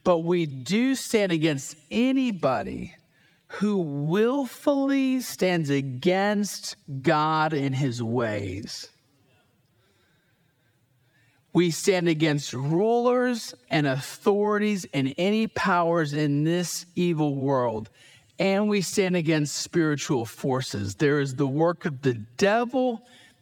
but we do stand against anybody who willfully stands against God in his ways. We stand against rulers and authorities and any powers in this evil world, and we stand against spiritual forces. There is the work of the devil,